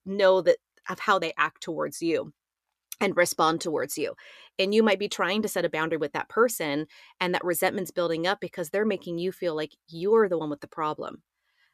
know that of how they act towards you and respond towards you. And you might be trying to set a boundary with that person, and that resentment's building up because they're making you feel like you're the one with the problem,